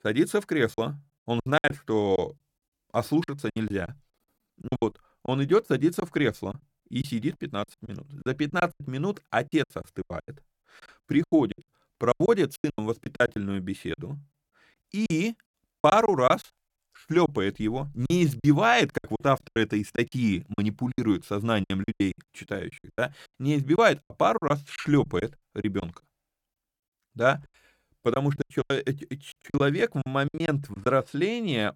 садится в кресло, он знает, что ослушаться нельзя. Вот, он идет, садится в кресло, и сидит 15 минут. За 15 минут отец остывает, приходит, проводит с сыном воспитательную беседу и пару раз шлепает его, не избивает, как вот автор этой статьи манипулирует сознанием людей, читающих, да, не избивает, а пару раз шлепает ребенка. Да? Потому что человек, человек в момент взросления